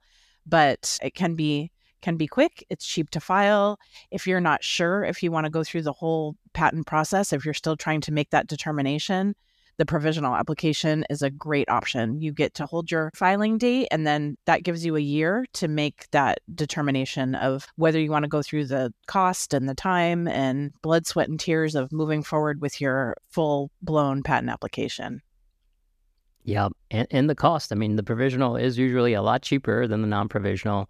But it can be can be quick it's cheap to file if you're not sure if you want to go through the whole patent process if you're still trying to make that determination the provisional application is a great option you get to hold your filing date and then that gives you a year to make that determination of whether you want to go through the cost and the time and blood sweat and tears of moving forward with your full blown patent application yeah and, and the cost i mean the provisional is usually a lot cheaper than the non-provisional